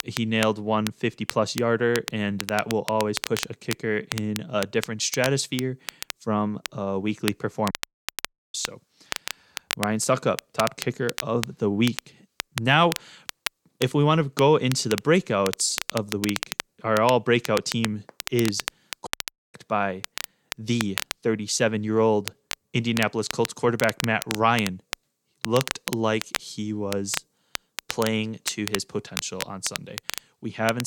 he nailed one fifty-plus yarder, and that will always push a kicker in a different stratosphere from a weekly performance So, Ryan Suckup, top kicker of the week. Now, if we want to go into the breakouts of the week, our all-breakout team is quarterbacked by the 37-year-old Indianapolis Colts quarterback Matt Ryan. Looked like he was playing to his potential on Sunday. We haven't